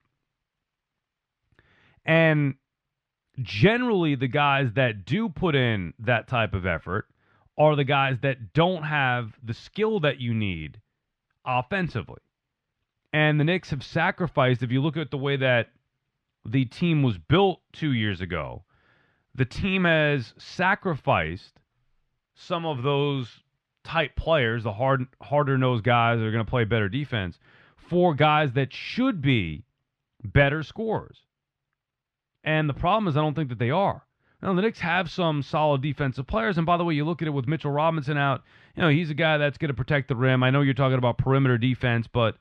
And generally, the guys that do put in that type of effort are the guys that don't have the skill that you need offensively. And the Knicks have sacrificed, if you look at the way that the team was built two years ago, the team has sacrificed some of those tight players the hard harder nosed guys that are going to play better defense for guys that should be better scorers and the problem is i don't think that they are you Now the knicks have some solid defensive players and by the way you look at it with mitchell robinson out you know he's a guy that's going to protect the rim i know you're talking about perimeter defense but